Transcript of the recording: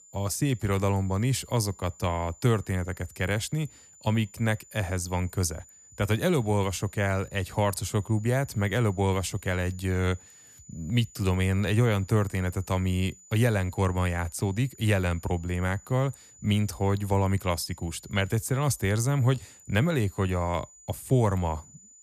a szép is azokat a történeteket keresni, amiknek ehhez van köze. Tehát, hogy előbb olvasok el egy harcosok klubját, meg előbb olvasok el egy, mit tudom én, egy olyan történetet, ami a jelenkorban játszódik, jelen problémákkal, mint hogy valami klasszikust. Mert egyszerűen azt érzem, hogy nem elég, hogy a, a, forma